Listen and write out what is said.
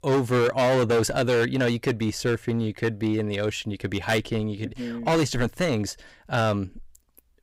over all of those other you know you could be surfing you could be in the ocean you could be hiking you could mm-hmm. all these different things um